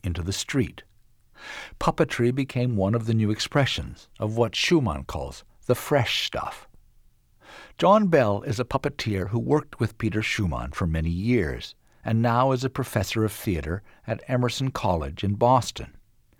into the street. Puppetry became one of the new expressions of what Schumann calls the fresh stuff. John Bell is a puppeteer who worked with Peter Schumann for many years and now is a professor of theater at Emerson College in Boston.